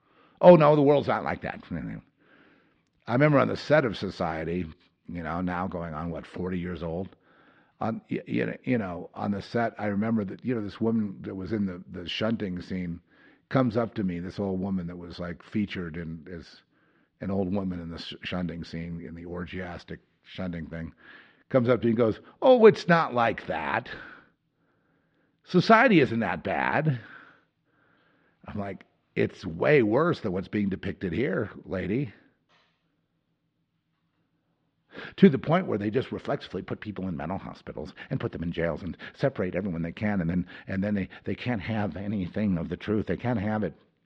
oh no the world's not like that i remember on the set of society you know now going on what 40 years old on you know on the set i remember that you know this woman that was in the, the shunting scene Comes up to me, this old woman that was like featured in as an old woman in the shunting scene, in the orgiastic shunting thing, comes up to me and goes, Oh, it's not like that. Society isn't that bad. I'm like, It's way worse than what's being depicted here, lady. To the point where they just reflexively put people in mental hospitals and put them in jails and separate everyone they can, and then, and then they, they can't have anything of the truth. They can't have it.